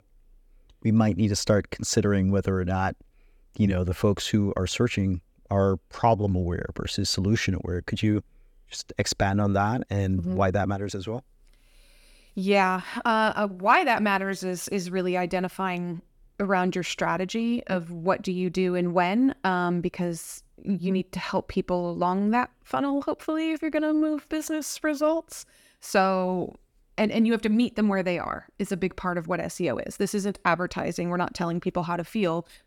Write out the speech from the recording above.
we might need to start considering whether or not, you know, the folks who are searching are problem aware versus solution aware. Could you just expand on that and mm-hmm. why that matters as well yeah uh, uh, why that matters is is really identifying around your strategy of what do you do and when um, because you need to help people along that funnel hopefully if you're going to move business results so and, and you have to meet them where they are, is a big part of what SEO is. This isn't advertising. We're not telling people how to feel.